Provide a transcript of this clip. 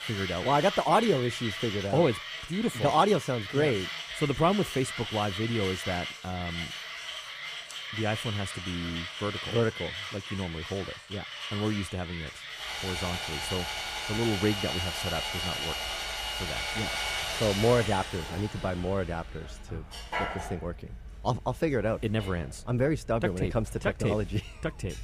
figured out. Well, I got the audio issues figured out. Oh, it's beautiful. The audio sounds great. Yeah. So the problem with Facebook Live Video is that um, the iPhone has to be vertical. Vertical. Like you normally hold it. Yeah. And we're used to having it horizontally. So the little rig that we have set up does not work for that. Yes. So more adapters. I need to buy more adapters to oh. get this thing working. I'll, I'll figure it out. It never ends. I'm very stubborn when it comes to Tuck technology. Duct tape.